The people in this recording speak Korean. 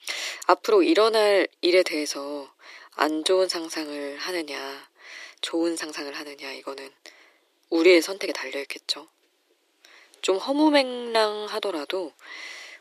앞으로 일어날 일에 대해서 안 좋은 상상을 하느냐, 좋은 상상을 하느냐, 이거는 우리의 선택에 달려있겠죠? 좀 허무맹랑하더라도